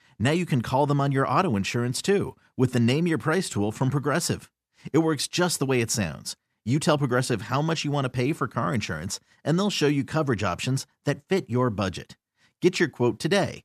Now you can call them on your auto insurance too with the Name Your Price tool from Progressive. It works just the way it sounds. You tell Progressive how much you want to pay for car insurance, and they'll show you coverage options that fit your budget. Get your quote today